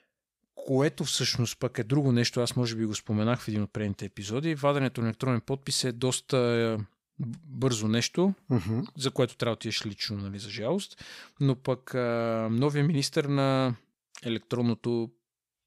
което всъщност пък е друго нещо, аз може би го споменах в един от предните епизоди. Вадането на електронен подпис е доста бързо нещо, mm-hmm. за което трябва да ти еш лично, нали, за жалост, но пък новия министър на електронното.